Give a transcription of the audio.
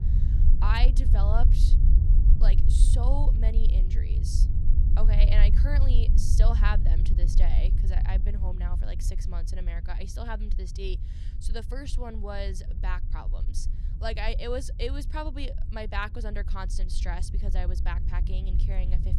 i developed like so many injuries. Okay, and I currently still have them to this day because I've been home now for like six months in America. I still have them to this day. So the first one was back problems. Like I it was it was probably my back was under constant stress because I was backpacking and carrying a